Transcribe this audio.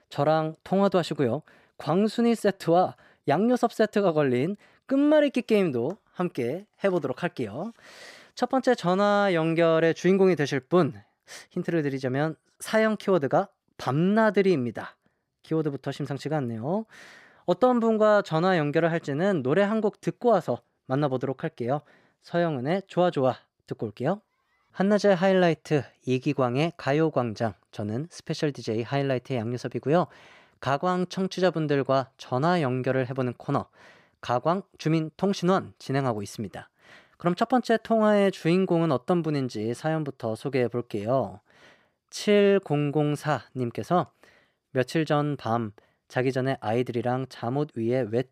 저랑 통화도 하시고요. 광순이 세트와 양요섭 세트가 걸린 끝말잇기 게임도 함께 해보도록 할게요. 첫 번째 전화 연결의 주인공이 되실 분, 힌트를 드리자면 사형 키워드가 밤나들이입니다. 키워드부터 심상치가 않네요. 어떤 분과 전화 연결을 할지는 노래 한곡 듣고 와서 만나보도록 할게요. 서영은의 좋아 좋아 듣고 올게요. 한낮의 하이라이트, 이기광의 가요광장. 저는 스페셜 DJ 하이라이트의 양유섭이고요. 가광 청취자분들과 전화 연결을 해보는 코너, 가광 주민통신원 진행하고 있습니다. 그럼 첫 번째 통화의 주인공은 어떤 분인지 사연부터 소개해 볼게요. 7004님께서 며칠 전 밤, 자기 전에 아이들이랑 잠옷 위에